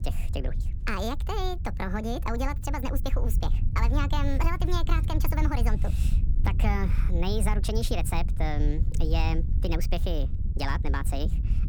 těch, těch druhých. A jak tedy to prohodit a udělat třeba z neúspěchu úspěch, ale v nějakém relativně krátkém časovém horizontu? Tak nejzaručenější recept je ty neúspěchy dělat, nebát se jich.